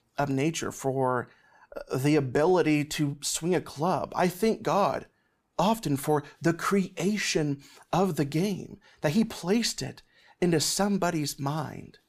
of nature, for the ability to swing a club. I thank God often for the creation of the game, that He placed it into somebody's mind.